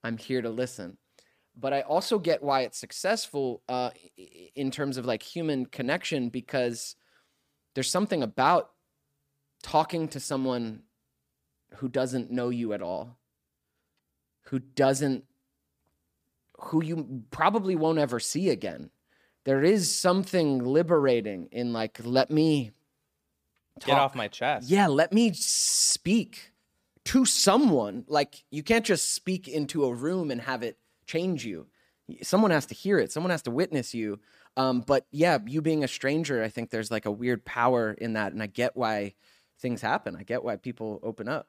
i'm here to listen but I also get why it's successful uh, in terms of like human connection because there's something about talking to someone who doesn't know you at all, who doesn't, who you probably won't ever see again. There is something liberating in like, let me talk. get off my chest. Yeah. Let me speak to someone. Like, you can't just speak into a room and have it. Change you. Someone has to hear it. Someone has to witness you. Um, but yeah, you being a stranger, I think there's like a weird power in that. And I get why things happen. I get why people open up.